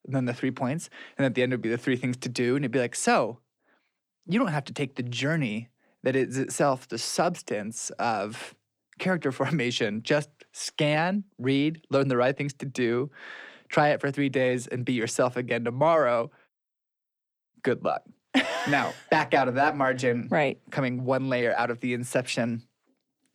and then the three points, and at the end would be the three things to do. And it'd be like, so, you don't have to take the journey that is itself the substance of character formation just scan read learn the right things to do try it for three days and be yourself again tomorrow good luck now back out of that margin right coming one layer out of the inception